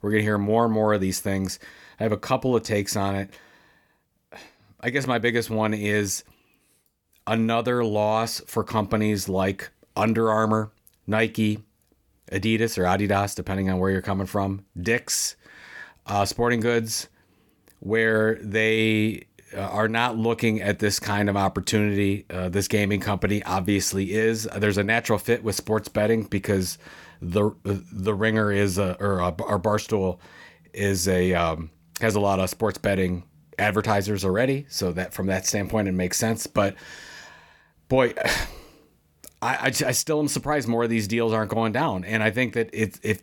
We're going to hear more and more of these things. I have a couple of takes on it. I guess my biggest one is. Another loss for companies like Under Armour, Nike, Adidas or Adidas, depending on where you're coming from, Dick's, uh, Sporting Goods, where they are not looking at this kind of opportunity. Uh, this gaming company obviously is. There's a natural fit with sports betting because the the ringer is a or our barstool is a um, has a lot of sports betting advertisers already. So that from that standpoint, it makes sense, but boy I, I, I still am surprised more of these deals aren't going down and i think that if, if